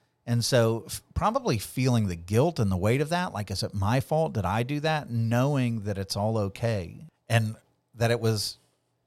And so, probably feeling the guilt and the weight of that, like, is it my fault? Did I do that? Knowing that it's all okay and that it was,